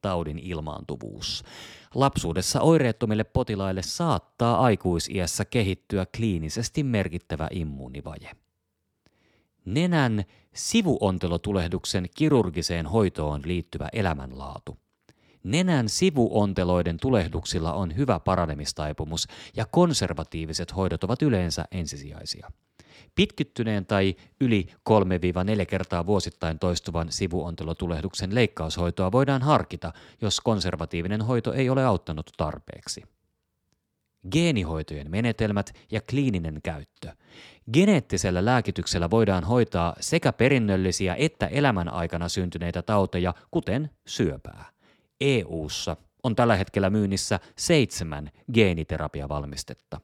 taudin ilmaantuvuus. Lapsuudessa oireettomille potilaille saattaa aikuisiässä kehittyä kliinisesti merkittävä immuunivaje nenän sivuontelotulehduksen kirurgiseen hoitoon liittyvä elämänlaatu. Nenän sivuonteloiden tulehduksilla on hyvä paranemistaipumus ja konservatiiviset hoidot ovat yleensä ensisijaisia. Pitkittyneen tai yli 3-4 kertaa vuosittain toistuvan sivuontelotulehduksen leikkaushoitoa voidaan harkita, jos konservatiivinen hoito ei ole auttanut tarpeeksi geenihoitojen menetelmät ja kliininen käyttö. Geneettisellä lääkityksellä voidaan hoitaa sekä perinnöllisiä että elämän aikana syntyneitä tauteja, kuten syöpää. eu on tällä hetkellä myynnissä seitsemän geeniterapiavalmistetta.